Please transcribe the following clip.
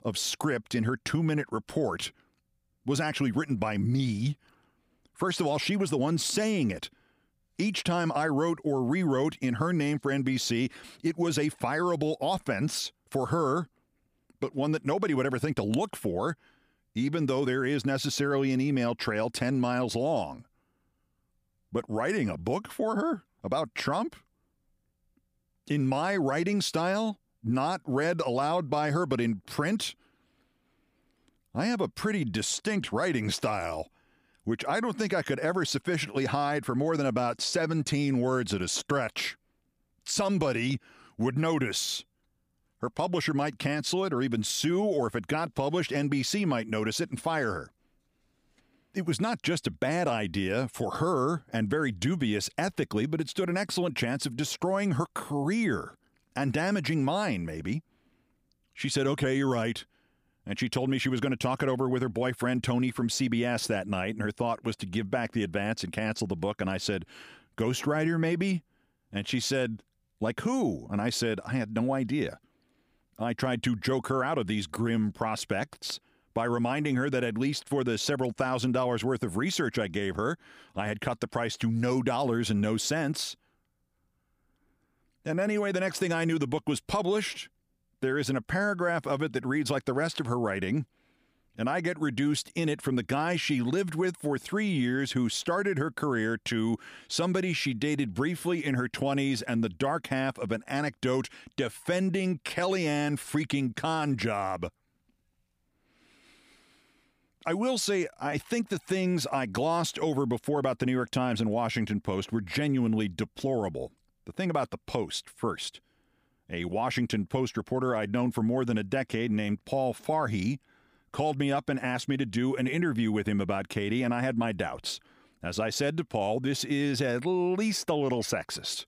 of script in her two minute report was actually written by me. First of all, she was the one saying it. Each time I wrote or rewrote in her name for NBC, it was a fireable offense for her, but one that nobody would ever think to look for, even though there is necessarily an email trail 10 miles long. But writing a book for her? About Trump? In my writing style? Not read aloud by her, but in print? I have a pretty distinct writing style, which I don't think I could ever sufficiently hide for more than about 17 words at a stretch. Somebody would notice. Her publisher might cancel it or even sue, or if it got published, NBC might notice it and fire her. It was not just a bad idea for her and very dubious ethically, but it stood an excellent chance of destroying her career and damaging mine, maybe. She said, Okay, you're right. And she told me she was going to talk it over with her boyfriend, Tony, from CBS that night. And her thought was to give back the advance and cancel the book. And I said, Ghostwriter, maybe? And she said, Like who? And I said, I had no idea. I tried to joke her out of these grim prospects. By reminding her that at least for the several thousand dollars worth of research I gave her, I had cut the price to no dollars and no cents. And anyway, the next thing I knew, the book was published. There isn't a paragraph of it that reads like the rest of her writing, and I get reduced in it from the guy she lived with for three years who started her career to somebody she dated briefly in her twenties and the dark half of an anecdote defending Kellyanne freaking con job. I will say I think the things I glossed over before about the New York Times and Washington Post were genuinely deplorable. The thing about the Post first. A Washington Post reporter I'd known for more than a decade named Paul Farhi called me up and asked me to do an interview with him about Katie and I had my doubts. As I said to Paul, this is at least a little sexist.